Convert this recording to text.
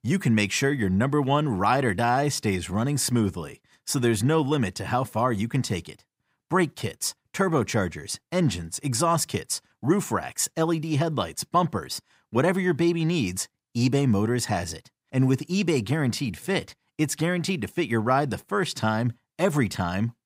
you can make sure your number one ride or die stays running smoothly, so there's no limit to how far you can take it. Brake kits, turbochargers, engines, exhaust kits, roof racks, LED headlights, bumpers, whatever your baby needs, eBay Motors has it. And with eBay Guaranteed Fit, it's guaranteed to fit your ride the first time, every time,